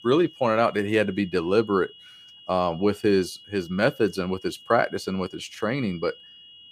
really pointed out that he had to be deliberate um uh, with his his methods and with his practice and with his training. But